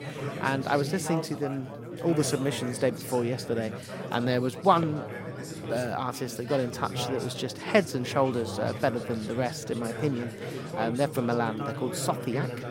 And I was listening to them all the submissions day before yesterday, and there was one uh, artist that got in touch that was just heads and shoulders uh, better than the rest, in my opinion. And they're from Milan, they're called Sothiac.